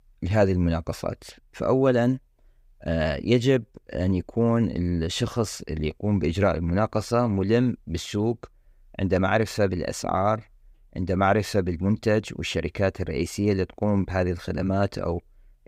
لهذه المناقصات فأولا يجب أن يكون الشخص اللي يقوم بإجراء المناقصة ملم بالسوق عند معرفة بالأسعار عند معرفة بالمنتج والشركات الرئيسية اللي تقوم بهذه الخدمات أو